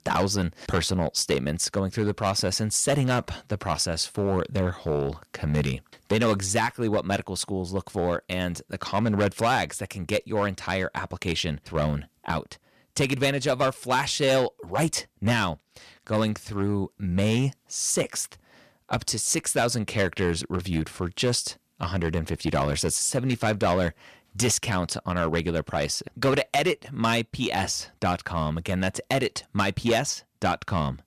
thousand personal statements going through the process and setting up the process for their whole committee. They know exactly what medical schools look for and the common red flags that can get your entire application thrown out. Take advantage of our flash sale right now, going through May 6th, up to 6,000 characters reviewed for just $150. That's a $75 discount on our regular price. Go to editmyps.com. Again, that's editmyps.com.